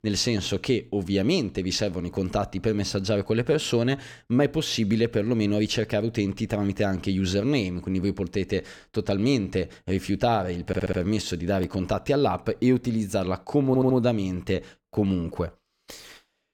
nel senso che ovviamente vi servono i contatti per messaggiare con le persone ma è possibile perlomeno ricercare utenti tramite anche username quindi voi potete totalmente rifiutare il permesso di dare i contatti all'app e utilizzarla comodamente comunque